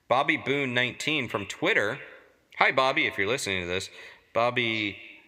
bobby boone nineteen from twitter hi bobby if you're listening to this bobby